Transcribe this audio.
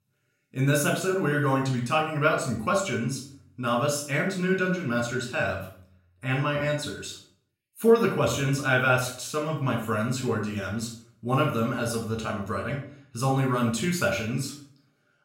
in this episode we are going to be talking about some questions novice and new dungeon masters have and my answers for the questions i have asked some of my friends who are dms one of them as of the time of writing has only run two sessions